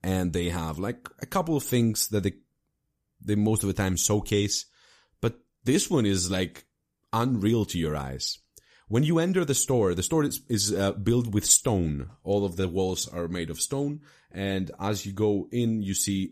and they have like a couple of things that they, they most of the time showcase. This one is like unreal to your eyes. When you enter the store, the store is, is uh, built with stone. All of the walls are made of stone. And as you go in, you see